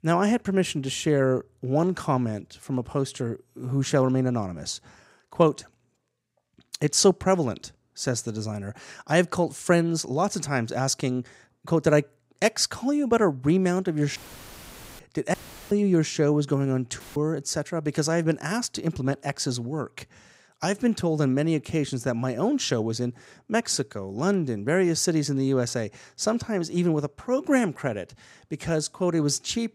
now I had permission to share one comment from a poster who shall remain anonymous. Quote, It's so prevalent, says the designer. I have called friends lots of times asking, quote, Did I X call you about a remount of your did tell you your show was going on tour, etc.? Because I have been asked to implement X's work. I've been told on many occasions that my own show was in Mexico, London, various cities in the USA, sometimes even with a program credit, because, quote, it was